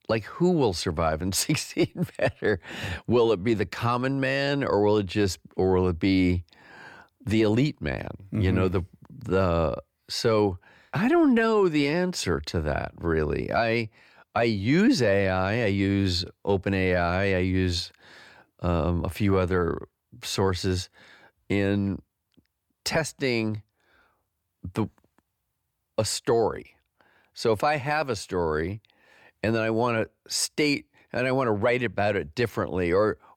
like who will survive and succeed better will it be the common man or will it just or will it be the elite man you mm-hmm. know the the so i don't know the answer to that really i i use ai i use open ai i use um, a few other sources in testing the a story so if i have a story and then i want to state and i want to write about it differently or